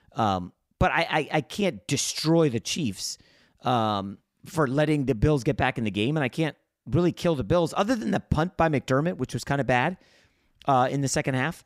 Um, but I, I, I can't destroy the Chiefs um, for letting the Bills get back in the game, and I can't really kill the Bills other than the punt by McDermott, which was kind of bad uh, in the second half,